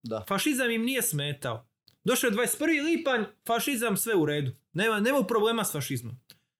Da. Fašizam im nije smetao. Došao je 21. lipanj, fašizam sve u redu. Nema, nema problema s fašizmom.